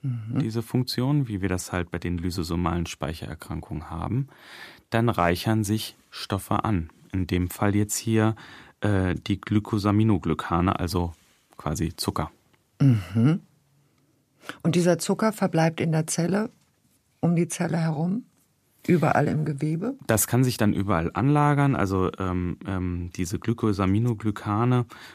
diese Funktion, wie wir das halt bei den lysosomalen Speichererkrankungen haben, dann reichern sich Stoffe an. In dem Fall jetzt hier äh, die Glycosaminoglykane, also quasi Zucker. Mhm. Und dieser Zucker verbleibt in der Zelle, um die Zelle herum. Überall im Gewebe? Das kann sich dann überall anlagern. Also ähm, ähm, diese Glykosaminoglykane